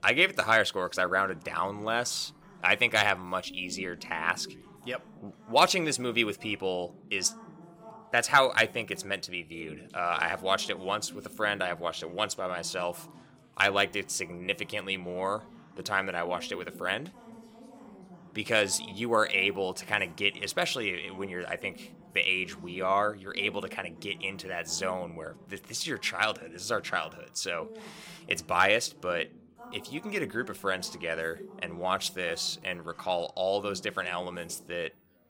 I gave it the higher score because I rounded down less. I think I have a much easier task. Yep. Watching this movie with people is that's how I think it's meant to be viewed. Uh, I have watched it once with a friend, I have watched it once by myself. I liked it significantly more the time that I watched it with a friend because you are able to kind of get, especially when you're, I think, the age we are, you're able to kind of get into that zone where this is your childhood. This is our childhood. So it's biased, but if you can get a group of friends together and watch this and recall all those different elements that